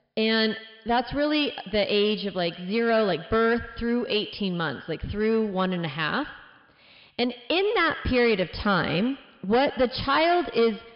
and that's really the age of like zero, like birth through 18 months, like through one and a half. And in that period of time, what the child is